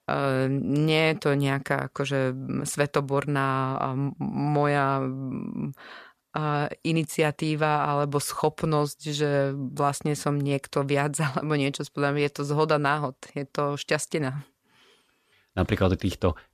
nie je to nejaká akože svetoborná moja iniciatíva alebo schopnosť, že vlastne som niekto viac, alebo niečo spôsobne, je to zhoda náhod, je to šťastina. Napríklad o týchto